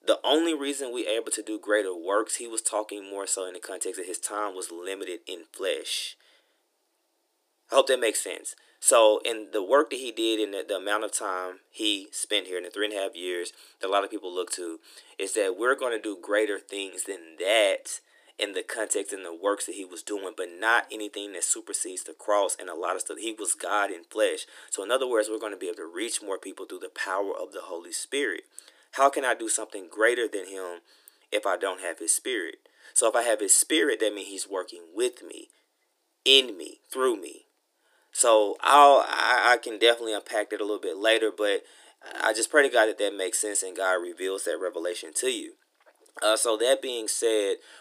The only reason we're able to do greater works, he was talking more so in the context that his time was limited in flesh. I hope that makes sense. So, in the work that he did, in the amount of time he spent here, in the three and a half years that a lot of people look to, is that we're going to do greater things than that in the context and the works that he was doing but not anything that supersedes the cross and a lot of stuff he was god in flesh so in other words we're going to be able to reach more people through the power of the holy spirit. how can i do something greater than him if i don't have his spirit so if i have his spirit that means he's working with me in me through me so i'll i, I can definitely unpack that a little bit later but i just pray to god that that makes sense and god reveals that revelation to you uh, so that being said